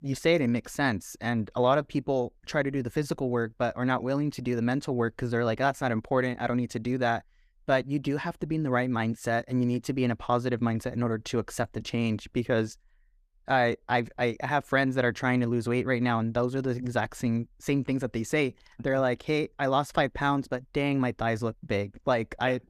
you say it, it makes sense. And a lot of people try to do the physical work, but are not willing to do the mental work because they're like, oh, that's not important. I don't need to do that but you do have to be in the right mindset and you need to be in a positive mindset in order to accept the change because i I've, I, have friends that are trying to lose weight right now and those are the exact same, same things that they say they're like hey i lost five pounds but dang my thighs look big like i